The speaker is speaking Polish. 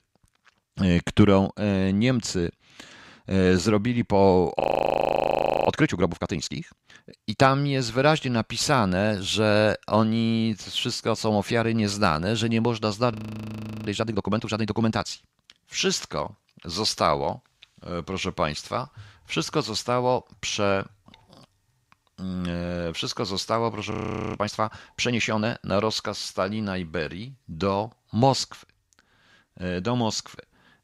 którą Niemcy, zrobili po odkryciu grobów katyńskich i tam jest wyraźnie napisane, że oni wszystko są ofiary nieznane, że nie można znaleźć żadnych dokumentów żadnej dokumentacji. Wszystko zostało, proszę państwa, wszystko zostało prze wszystko zostało proszę państwa przeniesione na rozkaz Stalina i Beri do Moskwy do Moskwy